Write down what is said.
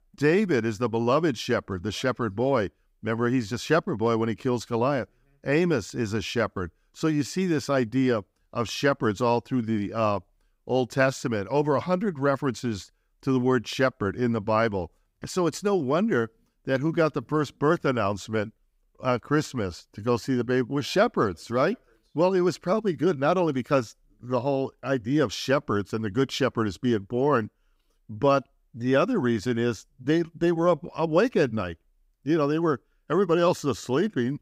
David is the beloved shepherd, the shepherd boy. Remember he's a shepherd boy when he kills Goliath. Mm-hmm. Amos is a shepherd. So you see this idea of shepherds all through the uh, Old Testament, over 100 references to the word shepherd in the Bible. So it's no wonder that who got the first birth announcement on Christmas to go see the baby it was shepherds, right? Well, it was probably good, not only because the whole idea of shepherds and the good shepherd is being born, but the other reason is they, they were up awake at night. You know, they were—everybody else was sleeping—